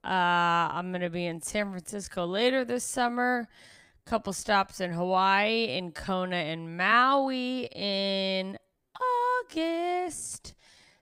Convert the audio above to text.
Uh, I'm going to be in San Francisco later this summer. A couple stops in Hawaii, in Kona, and Maui in August.